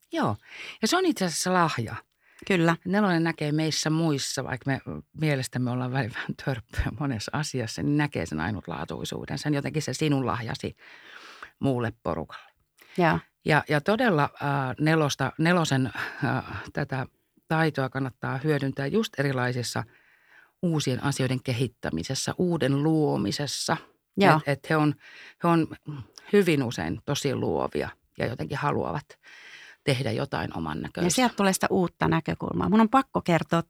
Joo. Ja se on itse asiassa lahja. Kyllä. Nelonen näkee meissä muissa, vaikka me mielestämme ollaan vähän törppöä monessa asiassa, niin näkee sen ainutlaatuisuuden. Se jotenkin se sinun lahjasi muulle porukalle. Ja, ja, ja todella nelosta, Nelosen tätä taitoa kannattaa hyödyntää just erilaisissa uusien asioiden kehittämisessä, uuden luomisessa. Että et he, on, he on hyvin usein tosi luovia ja jotenkin haluavat tehdä jotain oman näköistä. Ja sieltä tulee sitä uutta näkökulmaa. Mun on pakko kertoa